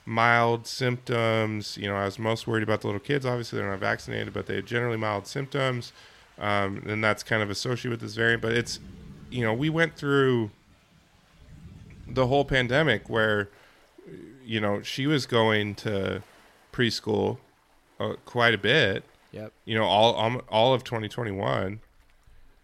mild symptoms you know i was most worried about the little kids obviously they're not vaccinated but they had generally mild symptoms um and that's kind of associated with this variant but it's you know we went through the whole pandemic where you know she was going to preschool uh, quite a bit yep you know all um, all of